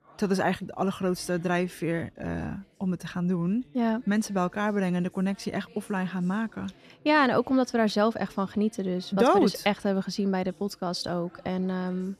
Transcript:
dat is eigenlijk de allergrootste drijfveer uh, om het te gaan doen. Ja. Mensen bij elkaar brengen en de connectie echt offline gaan maken. Ja, en ook omdat we daar zelf echt van genieten. Dus Wat Dood. we dus echt hebben gezien bij de podcast ook. Ja.